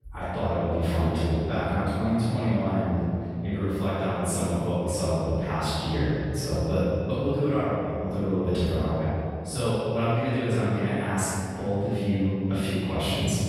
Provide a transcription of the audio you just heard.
I thought it would be fun to look back on 2021 and maybe reflect on some of what we saw over the past year. So, but but we'll do it our way. We'll do it a little bit different our way. So, what I'm going to do is I'm going to ask both of you a few questions,